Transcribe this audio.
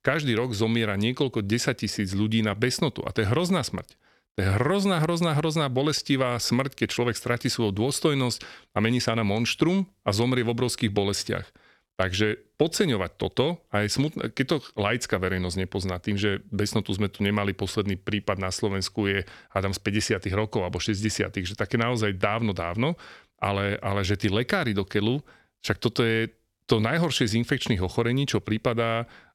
každý rok zomiera niekoľko desať tisíc ľudí na besnotu. A to je hrozná smrť. To je hrozná, hrozná, hrozná bolestivá smrť, keď človek stratí svoju dôstojnosť a mení sa na monštrum a zomrie v obrovských bolestiach. Takže podceňovať toto, aj smutne, keď to laická verejnosť nepozná tým, že bez tu sme tu nemali posledný prípad na Slovensku, je Adam z 50. rokov alebo 60. že také naozaj dávno, dávno, ale, ale že tí lekári do kelu, však toto je, to najhoršie z infekčných ochorení, čo prípada